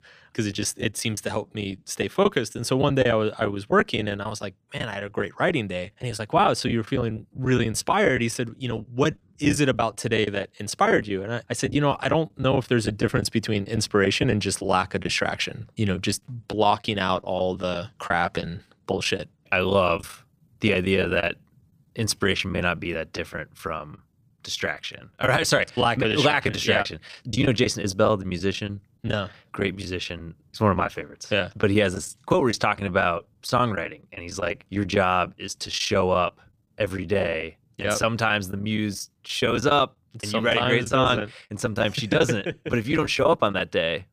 because it just it seems to help me stay focused. And so one day I was, I was working and I was like, man, I had a great writing day. And he was like, wow, so you're feeling really inspired. He said, you know what. Is it about today that inspired you? And I, I said, you know, I don't know if there's a difference between inspiration and just lack of distraction, you know, just blocking out all the crap and bullshit. I love the idea that inspiration may not be that different from distraction. All right, sorry, lack, M- of lack of distraction. Yep. Do you know Jason Isbell, the musician? No. Great musician. He's one of my favorites. Yeah. But he has this quote where he's talking about songwriting and he's like, your job is to show up every day. And yep. sometimes the muse shows up, and, and you write a great song. Doesn't. And sometimes she doesn't. but if you don't show up on that day,